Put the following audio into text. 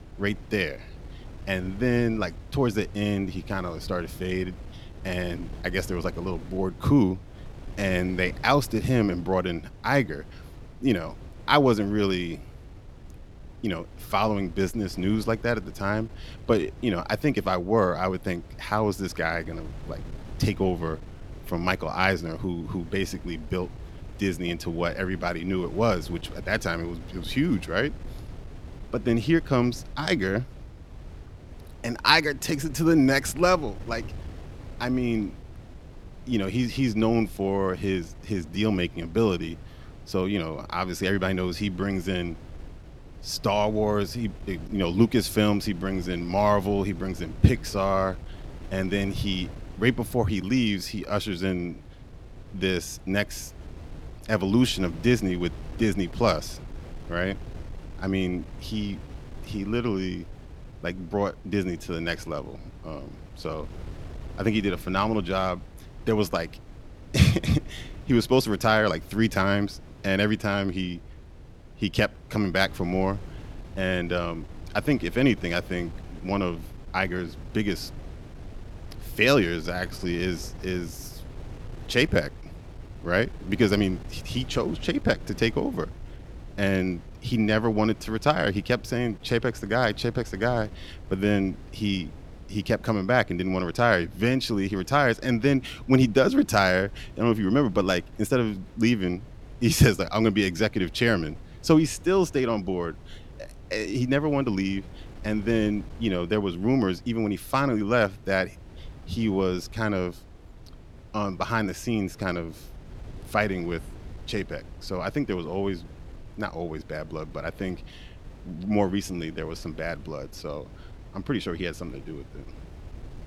right there. And then, like towards the end, he kind of started faded, and I guess there was like a little board coup, and they ousted him and brought in Iger. You know, I wasn't really, you know, following business news like that at the time. But you know, I think if I were, I would think, how is this guy going to like take over from Michael Eisner, who who basically built Disney into what everybody knew it was, which at that time it was it was huge, right? But then here comes Iger. And Iger takes it to the next level. Like, I mean, you know, he's he's known for his his deal making ability. So, you know, obviously everybody knows he brings in Star Wars. He, you know, Lucas Films. He brings in Marvel. He brings in Pixar. And then he, right before he leaves, he ushers in this next evolution of Disney with Disney Plus. Right? I mean, he he literally like brought Disney to the next level. Um so I think he did a phenomenal job. There was like he was supposed to retire like three times and every time he he kept coming back for more. And um I think if anything I think one of Iger's biggest failures actually is is Chapek, right? Because I mean, he chose Chapek to take over. And he never wanted to retire. He kept saying, "Chapek's the guy. Chapek's the guy." But then he he kept coming back and didn't want to retire. Eventually, he retires. And then when he does retire, I don't know if you remember, but like instead of leaving, he says, "Like I'm gonna be executive chairman." So he still stayed on board. He never wanted to leave. And then you know there was rumors even when he finally left that he was kind of um behind the scenes, kind of fighting with Chapek. So I think there was always not always bad blood but i think more recently there was some bad blood so i'm pretty sure he had something to do with it